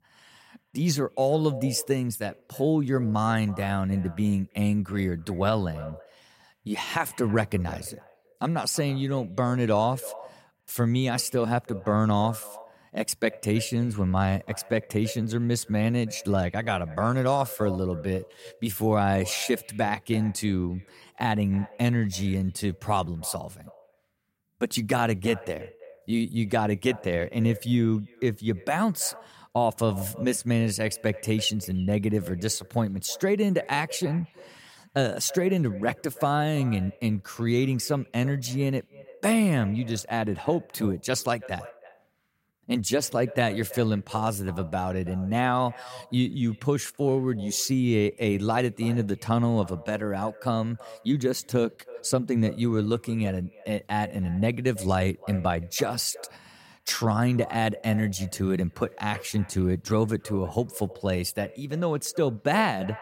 These are all of these things that pull your mind down into being angry or dwelling. You have to recognize it. I'm not saying you don't burn it off. For me, I still have to burn off. Expectations when my expectations are mismanaged, like I gotta burn it off for a little bit before I shift back into adding energy into problem solving. But you gotta get there. You you gotta get there. And if you if you bounce off of mismanaged expectations and negative or disappointment straight into action, uh, straight into rectifying and and creating some energy in it, bam! You just added hope to it, just like that. And just like that, you're feeling positive about it. And now you, you push forward, you see a, a light at the end of the tunnel of a better outcome. You just took something that you were looking at, a, at in a negative light, and by just trying to add energy to it and put action to it, drove it to a hopeful place that even though it's still bad,